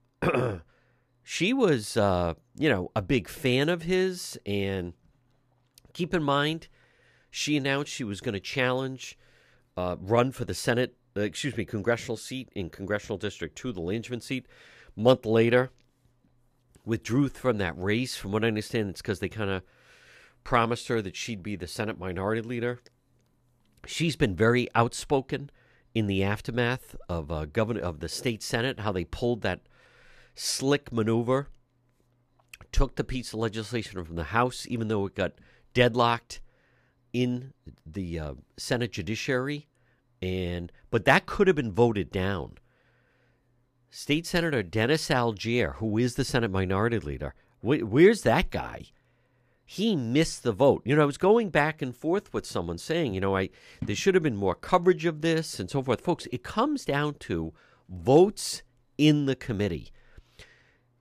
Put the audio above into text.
she was, uh you know, a big fan of his. And keep in mind, she announced she was going to challenge, uh run for the Senate. Uh, excuse me, congressional seat in congressional district two, the Lynchman seat. Month later, withdrew from that race. From what I understand, it's because they kind of promised her that she'd be the Senate minority leader. She's been very outspoken in the aftermath of uh, governor of the state Senate how they pulled that. Slick maneuver took the piece of legislation from the House, even though it got deadlocked in the uh, Senate judiciary. And but that could have been voted down. State Senator Dennis Algier, who is the Senate minority leader, wh- where's that guy? He missed the vote. You know, I was going back and forth with someone saying, you know, I there should have been more coverage of this and so forth, folks. It comes down to votes in the committee.